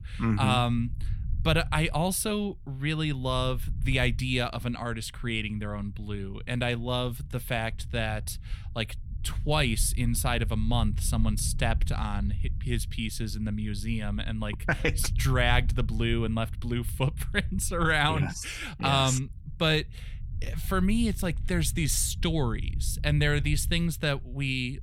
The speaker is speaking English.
Mm-hmm. Um, but I also really love the idea of an artist creating their own blue, and I love the fact that, like, twice inside of a month, someone stepped on his pieces in the museum and, like, right. dragged the blue and left blue footprints around. Yes. Yes. Um, but for me it's like there's these stories and there are these things that we